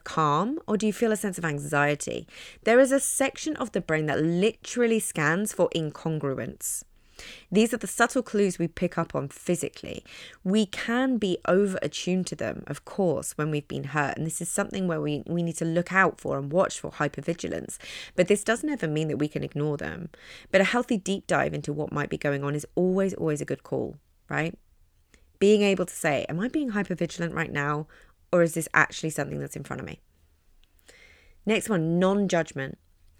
calm or do you feel a sense of anxiety? There is a section of the brain that literally scans for incongruence. These are the subtle clues we pick up on physically. We can be over attuned to them, of course, when we've been hurt. And this is something where we, we need to look out for and watch for hypervigilance. But this doesn't ever mean that we can ignore them. But a healthy deep dive into what might be going on is always, always a good call, right? Being able to say, Am I being hypervigilant right now? Or is this actually something that's in front of me? Next one non judgment.